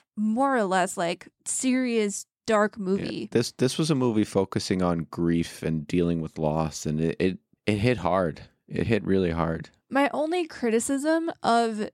more or less like serious dark movie. Yeah. This this was a movie focusing on grief and dealing with loss and it, it it hit hard. It hit really hard. My only criticism of